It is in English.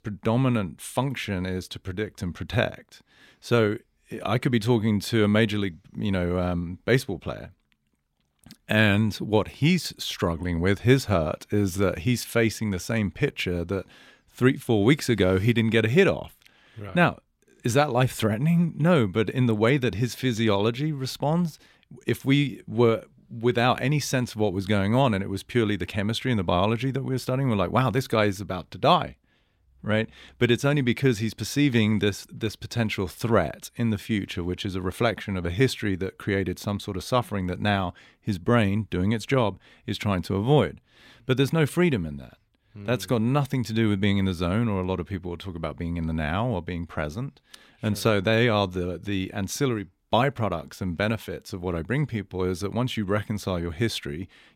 predominant function is to predict and protect. So, I could be talking to a major league, you know, um, baseball player. And what he's struggling with, his hurt, is that he's facing the same pitcher that three, four weeks ago he didn't get a hit off. Right. Now, is that life threatening? No. But in the way that his physiology responds, if we were, Without any sense of what was going on, and it was purely the chemistry and the biology that we were studying. We're like, "Wow, this guy is about to die, right?" But it's only because he's perceiving this this potential threat in the future, which is a reflection of a history that created some sort of suffering that now his brain, doing its job, is trying to avoid. But there's no freedom in that. Mm. That's got nothing to do with being in the zone, or a lot of people will talk about being in the now or being present. Sure. And so they are the the ancillary byproducts and benefits of what I bring people is that once you reconcile your history,